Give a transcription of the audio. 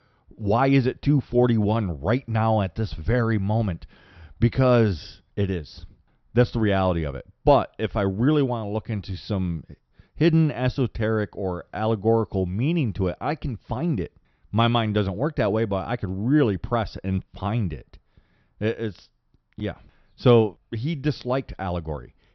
why is it 241 right now at this very moment? Because it is. That's the reality of it. But if I really want to look into some hidden esoteric or allegorical meaning to it, I can find it. My mind doesn't work that way, but I could really press and find it. It's yeah so he disliked allegory